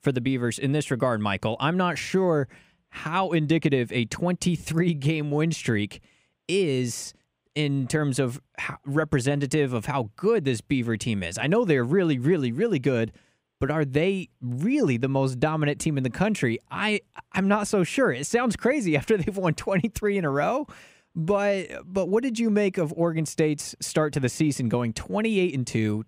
for the Beavers in this regard, Michael. I'm not sure how indicative a 23-game win streak is— in terms of representative of how good this beaver team is. I know they're really really really good, but are they really the most dominant team in the country? I I'm not so sure. It sounds crazy after they've won 23 in a row, but but what did you make of Oregon State's start to the season going 28 and 2,